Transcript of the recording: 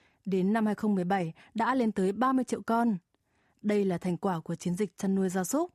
đến năm 2017 đã lên tới 30 triệu con. Đây là thành quả của chiến dịch chăn nuôi gia súc.